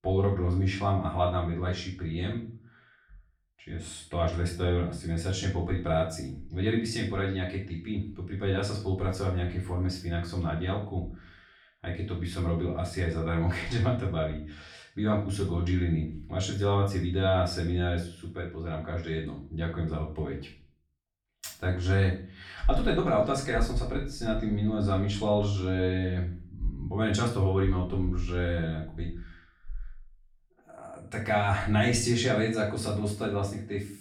pol rok rozmýšľam a hľadám vedľajší príjem, čiže 100 až 200 eur asi mesačne po práci. Vedeli by ste mi poradiť nejaké tipy? V prípade dá sa spolupracovať v nejakej forme s Finaxom na diálku? Aj keď to by som robil asi aj zadarmo, keďže ma to baví. Bývam kúsok odžiliny. Vaše vzdelávacie videá a semináre sú super, pozerám každé jedno. Ďakujem za odpoveď. Takže, a toto je dobrá otázka, ja som sa predstavne na tým minule zamýšľal, že pomerne často hovoríme o tom, že akoby taká najistejšia vec, ako sa dostať vlastne k tej